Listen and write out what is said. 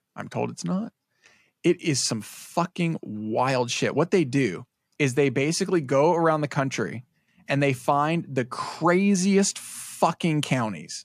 I'm told it's not. It is some fucking wild shit. What they do is they basically go around the country and they find the craziest fucking counties